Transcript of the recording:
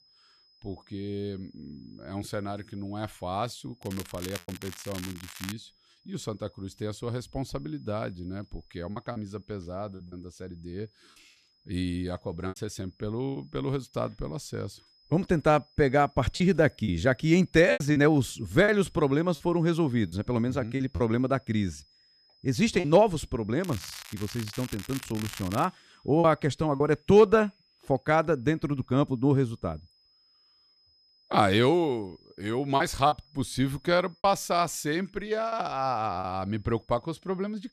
porque é um cenário que não é fácil. Como eu falei, a competição é muito difícil e o Santa Cruz tem a sua responsabilidade, né? porque é uma camisa pesada dentro da Série D e a cobrança é sempre pelo, pelo resultado, pelo acesso. Vamos tentar pegar a partir daqui, já que em tese, né, os velhos problemas foram resolvidos, né, pelo menos uhum. aquele problema da crise. Existem novos problemas que vocês estão tentando solucionar, ou a questão agora é toda focada dentro do campo do resultado? Ah, eu, o eu, mais rápido possível, quero passar sempre a, a me preocupar com os problemas de